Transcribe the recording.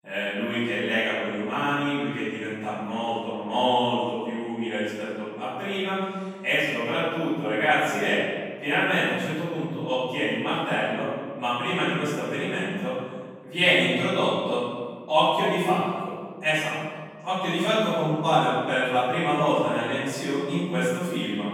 eh, lui che lega con gli umani, lui che diventa molto ma molto più umile rispetto a prima e soprattutto ragazzi hey, finalmente a un certo punto ottiene il martello ma prima di questo avvenimento viene introdotto Occhio di Falco. Esatto. Occhio di Falco compare per la prima volta nell'MCU in questo film